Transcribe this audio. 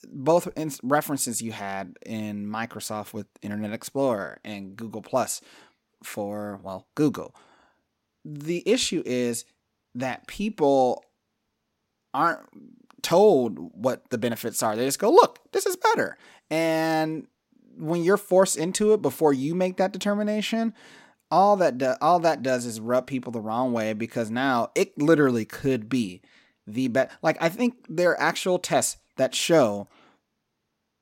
both references you had in Microsoft with Internet Explorer and Google Plus for, well, Google, the issue is that people aren't told what the benefits are. They just go, look, this is better. And when you're forced into it before you make that determination, all that do, all that does is rub people the wrong way because now it literally could be the bet. Like I think there are actual tests that show